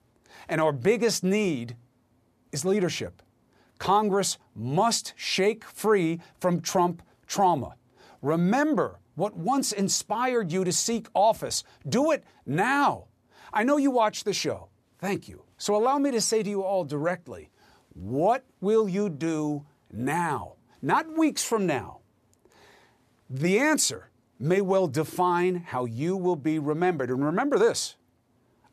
And our biggest need is leadership. Congress must shake free from Trump trauma. Remember, what once inspired you to seek office do it now i know you watch the show thank you so allow me to say to you all directly what will you do now not weeks from now the answer may well define how you will be remembered and remember this